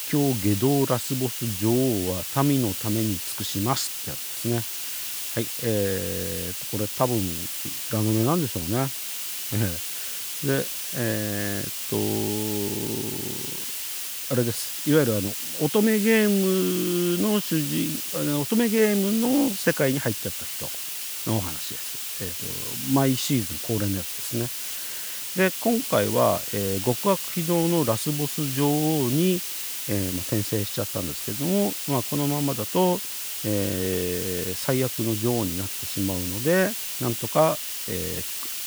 強下道ラスボス女王は民のために尽くします」ってやつですねはいえー、とこれ多分ラノメなんでしょうね ええでえっとあれですいわゆるあの乙女ゲームの主人乙女ゲームの世界に入っちゃった人のお話です。えー、とマイシーズン恒例のやつですねで今回は、えー、極悪非道のラスボス女王に、えーま、転生しちゃったんですけれども、ま、このままだと、えー、最悪の女王になってしまうのでなんとか、え